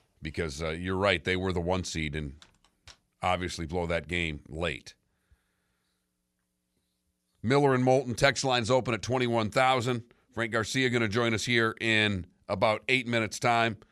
because uh, you're right they were the one seed and in- obviously blow that game late miller and moulton text lines open at 21000 frank garcia going to join us here in about eight minutes time